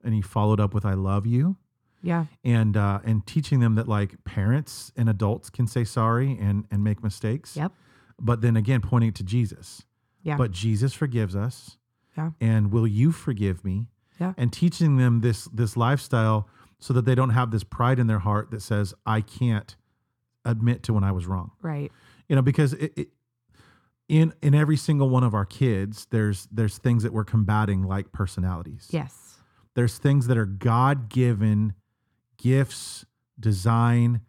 and he followed up with I love you. Yeah, and uh, and teaching them that like parents and adults can say sorry and and make mistakes. Yep, but then again, pointing to Jesus. Yeah, but Jesus forgives us. Yeah, and will you forgive me? Yeah. And teaching them this this lifestyle so that they don't have this pride in their heart that says I can't admit to when I was wrong. Right. You know because it, it, in in every single one of our kids there's there's things that we're combating like personalities. Yes. There's things that are God given gifts, design,